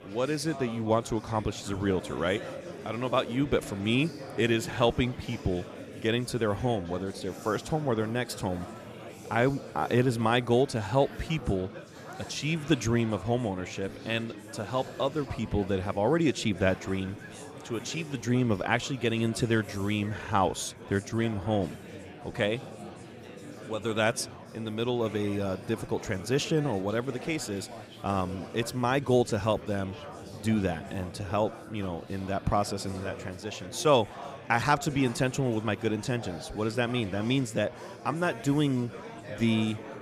what is it that you want to accomplish as a realtor, right? I don't know about you, but for me, it is helping people getting to their home, whether it's their first home or their next home. I, it is my goal to help people achieve the dream of homeownership and to help other people that have already achieved that dream to achieve the dream of actually getting into their dream house their dream home okay whether that's in the middle of a uh, difficult transition or whatever the case is um, it's my goal to help them do that and to help you know in that process and in that transition so i have to be intentional with my good intentions what does that mean that means that i'm not doing the